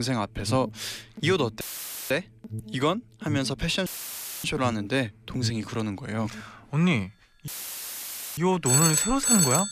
앞에서 이옷 어때? 이건? 하면서 패션쇼를 하는데 동생이 그러는 거예요 언니 이옷 오늘 새로 산 거야?